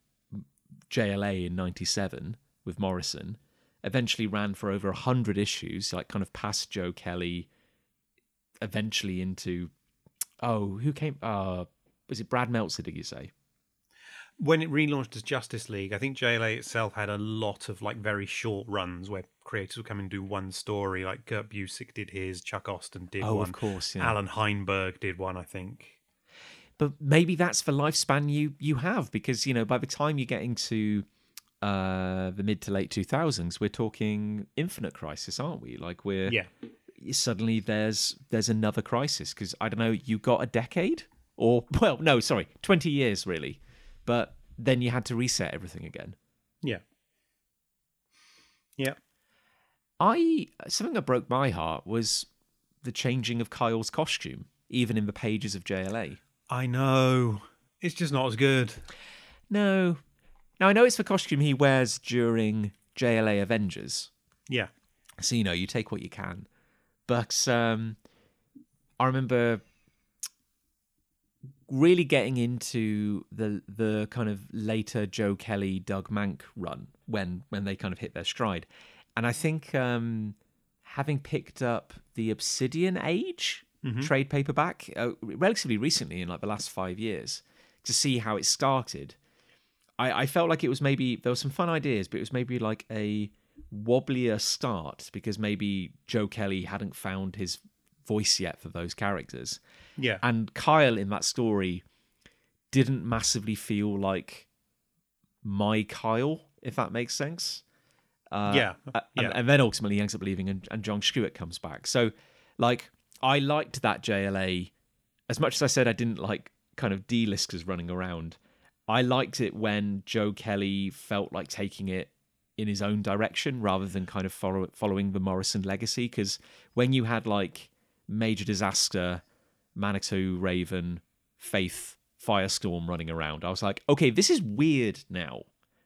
jla in 97 with morrison eventually ran for over 100 issues, like kind of past joe kelly, eventually into, oh, who came, uh, was it brad meltzer, did you say? when it relaunched as justice league, i think jla itself had a lot of like very short runs where creators would come and do one story, like gert busick did his, chuck Austin did, oh, one. of course, yeah. alan heinberg did one, i think. But maybe that's the lifespan you you have because you know by the time you get into to uh, the mid to late two thousands, we're talking infinite crisis, aren't we? Like we're yeah. suddenly there's there's another crisis because I don't know you got a decade or well no sorry twenty years really, but then you had to reset everything again. Yeah. Yeah. I something that broke my heart was the changing of Kyle's costume even in the pages of JLA. I know. It's just not as good. No. Now I know it's the costume he wears during JLA Avengers. Yeah. So you know, you take what you can. But um I remember really getting into the the kind of later Joe Kelly Doug Mank run when when they kind of hit their stride. And I think um having picked up the Obsidian age. Mm-hmm. trade paperback uh, relatively recently in like the last five years to see how it started i, I felt like it was maybe there were some fun ideas but it was maybe like a wobblier start because maybe joe kelly hadn't found his voice yet for those characters yeah and kyle in that story didn't massively feel like my kyle if that makes sense uh yeah, yeah. And, and then ultimately he ends up leaving and and john stewart comes back so like I liked that JLA as much as I said I didn't like kind of D-listers running around. I liked it when Joe Kelly felt like taking it in his own direction rather than kind of follow, following the Morrison legacy. Because when you had like Major Disaster, Manitou, Raven, Faith, Firestorm running around, I was like, okay, this is weird now.